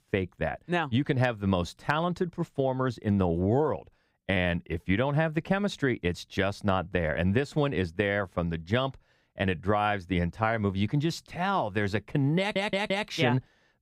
fake that now you can have the most talented performers in the world and if you don't have the chemistry it's just not there and this one is there from the jump and it drives the entire movie you can just tell there's a connection yeah.